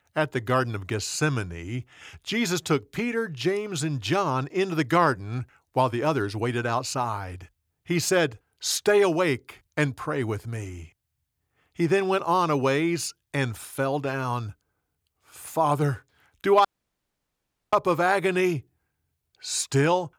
At the Garden of Gethsemane, Jesus took Peter, James, and John into the garden while the others waited outside. He said, Stay awake. And pray with me. He then went on a ways and fell down. Father, do cup of agony? Still,